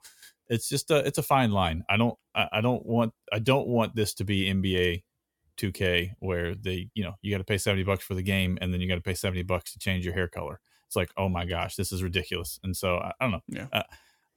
It's just a it's a fine line. I don't I, I don't want I don't want this to be NBA, 2K where they you know you got to pay seventy bucks for the game and then you got to pay seventy bucks to change your hair color. It's like oh my gosh, this is ridiculous. And so I, I don't know. Yeah, uh, I,